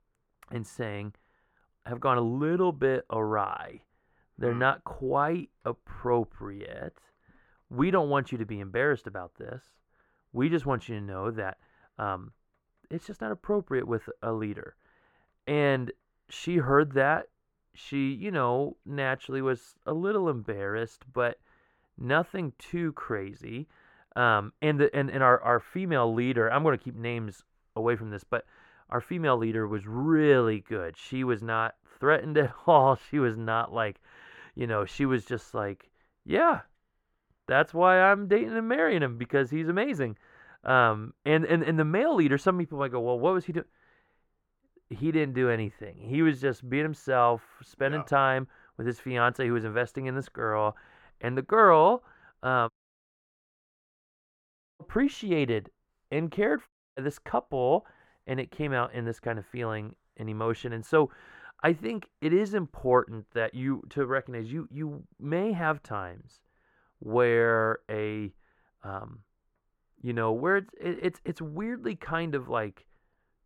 and saying have gone a little bit awry. They're not quite appropriate. We don't want you to be embarrassed about this. We just want you to know that um, it's just not appropriate with a leader. And she heard that she you know naturally was a little embarrassed but nothing too crazy um and the and, and our our female leader i'm going to keep names away from this but our female leader was really good she was not threatened at all she was not like you know she was just like yeah that's why i'm dating and marrying him because he's amazing um and and, and the male leader some people might go well what was he doing he didn't do anything. He was just being himself, spending yeah. time with his fiance who was investing in this girl, and the girl um, appreciated and cared for by this couple and it came out in this kind of feeling and emotion. And so I think it is important that you to recognize you you may have times where a um, you know where it's it, it's it's weirdly kind of like